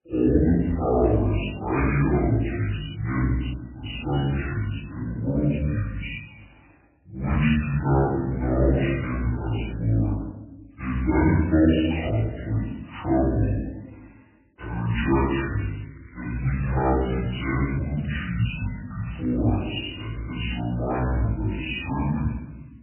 all the powers, ideologies, myths, assumptions, and worldviews which do not acknowledge him as Lord. If that involves conflict, trouble, and rejection, then we have the example of Jesus before us and his reminder that a servant